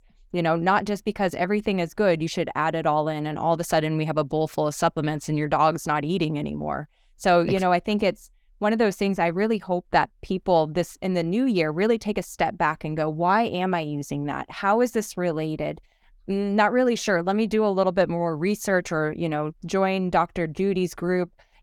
you know, not just because everything is good, you should add it all in. And all of a sudden, we have a bowl full of supplements and your dog's not eating anymore. So, you Ex- know, I think it's one of those things i really hope that people this in the new year really take a step back and go why am i using that how is this related not really sure let me do a little bit more research or you know join dr judy's group